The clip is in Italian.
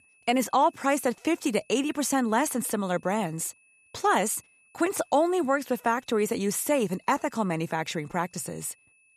And is all priced at 50 to 80% less than similar brands. Plus, Quince only works with factories that use safe and ethical manufacturing practices